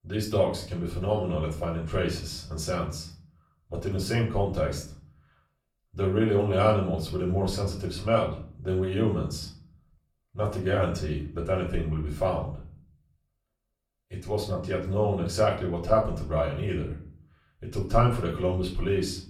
These dogs can be phenomenal at finding traces and scents, but in the same context, they're really only animals with a more sensitive smell than we humans. Not a guarantee that anything will be found. It was not yet known exactly what happened to Brian either. It took time for the Columbus police